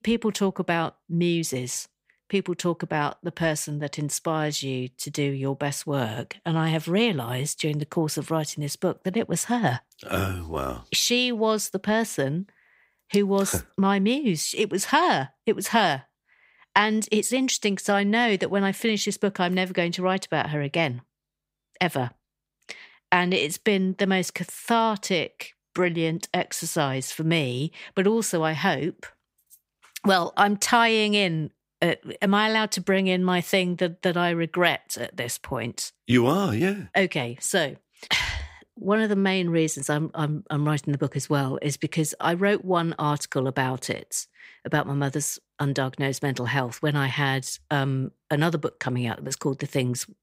people talk about muses. People talk about the person that inspires you to do your best work. And I have realized during the course of writing this book that it was her. Oh, wow. She was the person who was my muse. It was her. It was her. And it's interesting because I know that when I finish this book, I'm never going to write about her again, ever. And it's been the most cathartic, brilliant exercise for me. But also, I hope, well, I'm tying in. Uh, am I allowed to bring in my thing that, that I regret at this point? You are, yeah. Okay. So, one of the main reasons I'm, I'm, I'm writing the book as well is because I wrote one article about it, about my mother's undiagnosed mental health, when I had um another book coming out that was called The Things